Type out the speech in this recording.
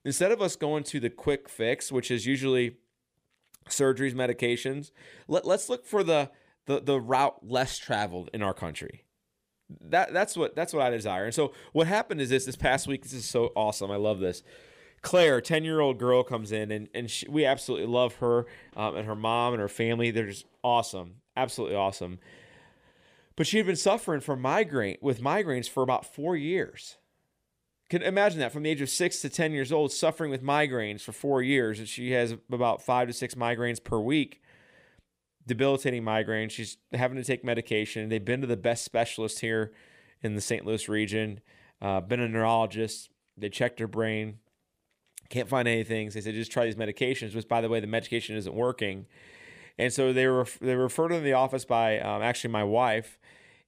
Instead of us going to the quick fix, which is usually surgeries medications Let, let's look for the, the the route less traveled in our country that that's what that's what i desire and so what happened is this this past week this is so awesome i love this claire 10 year old girl comes in and and she, we absolutely love her um, and her mom and her family they're just awesome absolutely awesome but she had been suffering from migraine with migraines for about four years can imagine that from the age of six to ten years old, suffering with migraines for four years, and she has about five to six migraines per week, debilitating migraines. She's having to take medication. They've been to the best specialist here in the St. Louis region. Uh, been a neurologist. They checked her brain, can't find anything. So they said just try these medications. Which, by the way, the medication isn't working. And so they were they referred to the office by um, actually my wife,